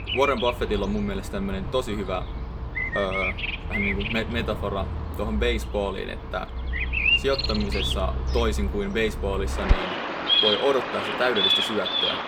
Warren Buffettilla on mun mielestä tämmöinen tosi hyvä öö, vähän niin kuin metafora tuohon baseballiin, että sijoittamisessa toisin kuin baseballissa niin voi odottaa sitä täydellistä syöttöä